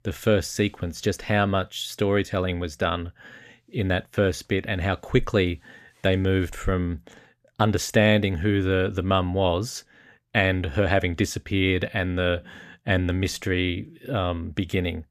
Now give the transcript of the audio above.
the first sequence, just how much storytelling was done in that first bit, and how quickly, they moved from understanding who the the mum was and her having disappeared, and the and the mystery um, beginning.